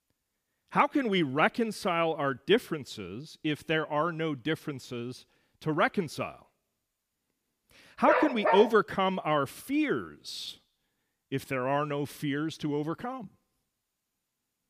How can we reconcile our differences if there are no differences to reconcile? How can we overcome our fears if there are no fears to overcome?